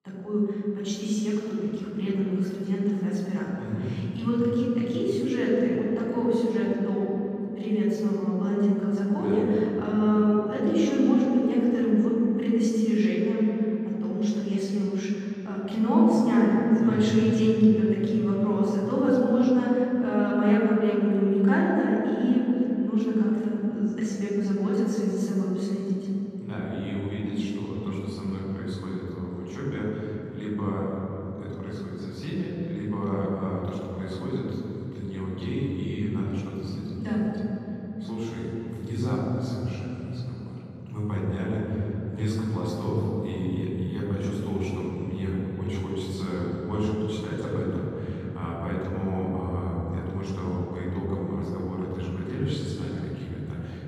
такую почти секту таких преданных студентов и аспирантов. Угу. И вот какие-то такие сюжеты от такого сюжета до Привет, снова Блондинка в законе. Да. Это еще и может быть некоторым вот предостережением о том, что если уж кино сняли за большие деньги про такие вопросы, то, возможно, моя проблема не уникальна и нужно как-то о себе позаботиться и за собой последить. Да, и увидеть, что то, что со мной происходит в учебе, либо это происходит со всеми, либо а, то, что происходит, это не окей, и надо что-то с этим да. делать. Слушай, внезапный совершенно разговор. Мы подняли несколько пластов, и я почувствовал, что мне очень хочется больше почитать об этом, поэтому я думаю, что по итогам разговора ты же поделишься с нами какими-то,